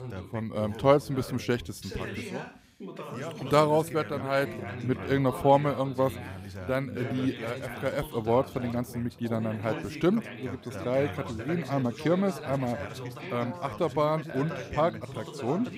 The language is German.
Vom ähm, tollsten bis zum schlechtesten praktisch so. Und daraus wird dann halt mit irgendeiner Formel irgendwas dann äh, die äh, FKF Awards von den ganzen Mitgliedern dann halt bestimmt. So gibt es drei Kategorien. Einmal Kirmes, einmal achterbahn und parkattraktion